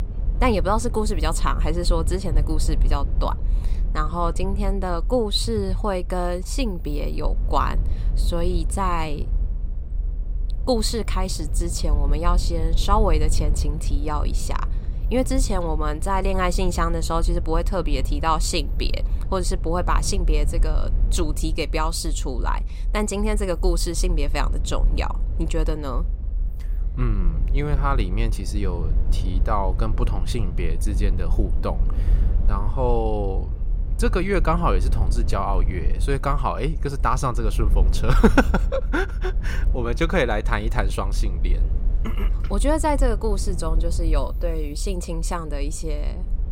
，但也不知道是故事比较长，还是说之前的故事比较短。然后今天的故事会跟性别有关，所以在故事开始之前，我们要先稍微的前情提要一下。因为之前我们在恋爱信箱的时候，其实不会特别提到性别，或者是不会把性别这个主题给标示出来。但今天这个故事，性别非常的重要，你觉得呢？嗯，因为它里面其实有提到跟不同性别之间的互动，然后这个月刚好也是同志骄傲月，所以刚好哎、欸，就是搭上这个顺风车，我们就可以来谈一谈双性恋。咳咳我觉得在这个故事中，就是有对于性倾向的一些